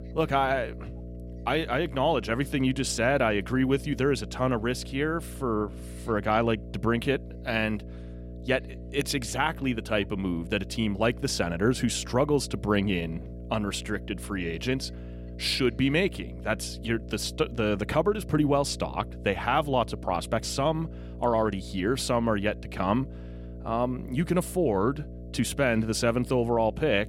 look, I, I, I acknowledge everything you just said. I agree with you. There is a ton of risk here for, for a guy like Debrinkit. and yet it's exactly the type of move that a team like the Senators, who struggles to bring in unrestricted free agents, should be making. That's your the st- the, the cupboard is pretty well stocked. They have lots of prospects. Some are already here. Some are yet to come. Um, you can afford. To spend the seventh overall